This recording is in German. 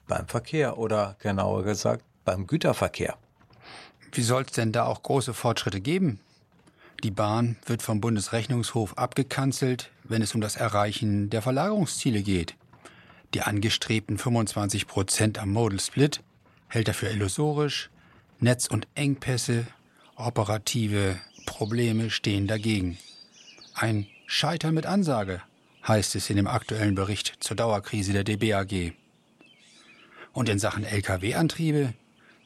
beim Verkehr oder genauer gesagt beim Güterverkehr. Wie soll es denn da auch große Fortschritte geben? Die Bahn wird vom Bundesrechnungshof abgekanzelt, wenn es um das Erreichen der Verlagerungsziele geht. Die angestrebten 25 Prozent am Split hält dafür illusorisch, Netz und Engpässe, operative Probleme stehen dagegen. Ein Scheitern mit Ansage, heißt es in dem aktuellen Bericht zur Dauerkrise der DBAG. Und in Sachen Lkw-Antriebe